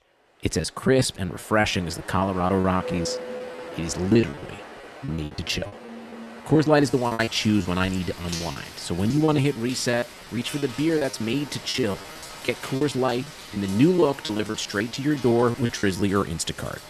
It's as crisp and refreshing as the Colorado Rockies. It is literally made to chill. Coors Light is the one I choose when I need to unwind. So when you want to hit reset, reach for the beer that's made to chill. Get Coors Light in the new look delivered straight to your door with Drizzly or Instacart.